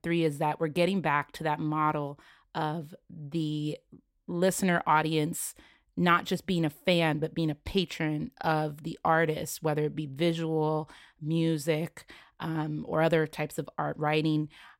is that we're getting back to that model of the listener audience not just being a fan but being a patron of the artist whether it be visual music um, or other types of art writing